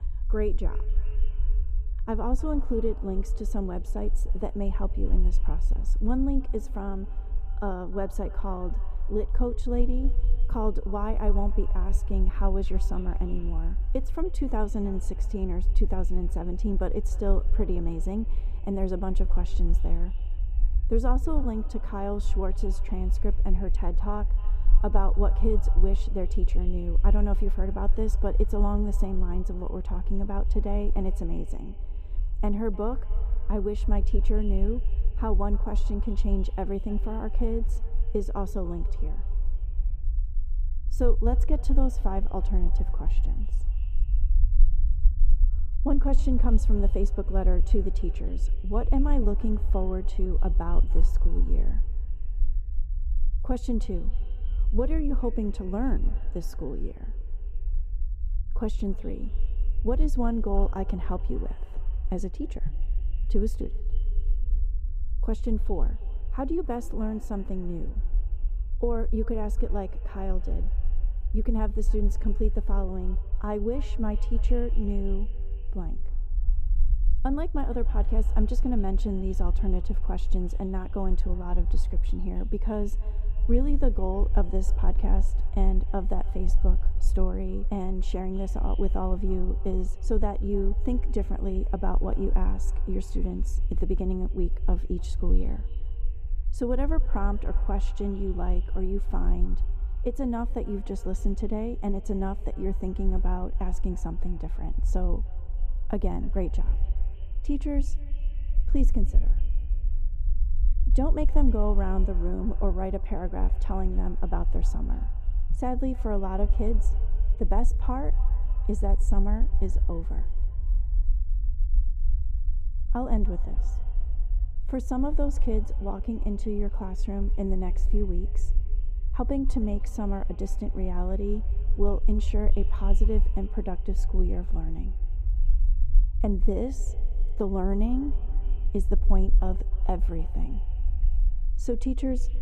great job. I've also included links to some websites that may help you in this process. One link is from a website called Lit Coach Lady called Why I Won't Be Asking How Was Your Summer Anymore. It's from 2016 or 2017, but it's still pretty amazing. And there's a bunch of questions there. There's also a link to Kyle Schwartz's transcript and her TED Talk about what kids wish their teacher knew. I don't know if you've heard about this, but it's along the same lines of what we're talking about today. And it's amazing. And her book, I wish my teacher knew how one question can change everything for our kids. Is also linked here. So let's get to those five alternative questions. One question comes from the Facebook letter to the teachers What am I looking forward to about this school year? Question two What are you hoping to learn this school year? Question three What is one goal I can help you with as a teacher? To a student. Question four How do you best learn something new? Or you could ask it like Kyle did. You can have the students complete the following I wish my teacher knew blank. Unlike my other podcasts, I'm just going to mention these alternative questions and not go into a lot of description here because. Really, the goal of this podcast and of that Facebook story and sharing this all with all of you is so that you think differently about what you ask your students at the beginning of week of each school year. So whatever prompt or question you like or you find, it's enough that you've just listened today and it's enough that you're thinking about asking something different. So again, great job. Teachers, please consider. Don't make them go around the room or write a paragraph telling them about their summer. Sadly, for a lot of kids, the best part is that summer is over. I'll end with this. For some of those kids walking into your classroom in the next few weeks, helping to make summer a distant reality will ensure a positive and productive school year of learning. And this, the learning, is the point of everything. So teachers,